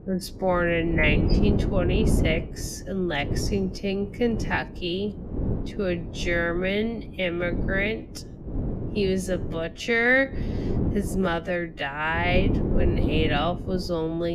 born in 1926 in Lexington, Kentucky. To a German immigrant. He was a butcher. His mother died when Adolf was only